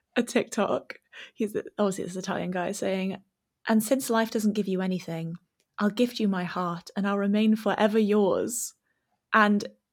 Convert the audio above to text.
a TikTok he's obviously this italian guy saying and since life doesn't give you anything i'll gift you my heart and i'll remain forever yours and